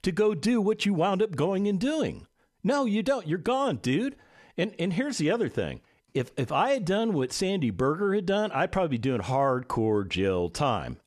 to go do what you wound up going and doing. No, you don't. You're gone, dude. And, and here's the other thing if, if I had done what Sandy Berger had done, I'd probably be doing hardcore jail time.